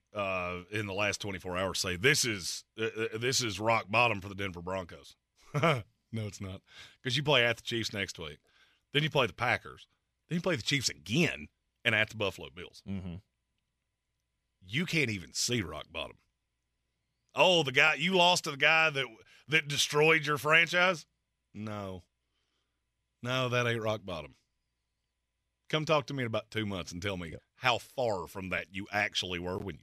uh, in the last 24 hours say this is, uh, uh, this is rock bottom for the denver broncos no it's not because you play at the chiefs next week then you play the Packers. Then you play the Chiefs again, and at the Buffalo Bills, mm-hmm. you can't even see rock bottom. Oh, the guy you lost to the guy that that destroyed your franchise? No, no, that ain't rock bottom. Come talk to me in about two months and tell me how far from that you actually were when